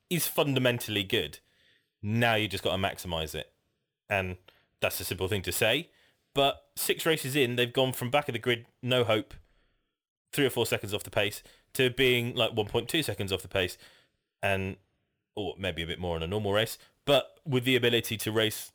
is fundamentally good. Now you have just got to maximise it, and that's a simple thing to say. But six races in, they've gone from back of the grid, no hope, three or four seconds off the pace, to being like one point two seconds off the pace, and or oh, maybe a bit more in a normal race. But with the ability to race